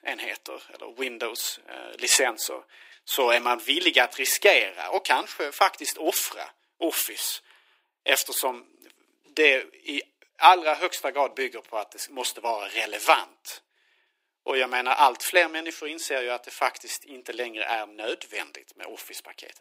eller Windows-licenser så är man villig att riskera och kanske faktiskt offra Office. Eftersom det i allra högsta grad bygger på att det måste vara relevant. Och jag menar Allt fler människor inser ju att det faktiskt inte längre är nödvändigt med